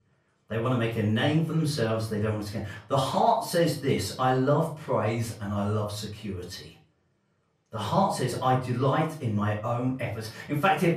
They want to make a name for themselves. They don't want to scatter. The heart says this I love praise and I love security. The heart says, I delight in my own efforts. In fact, if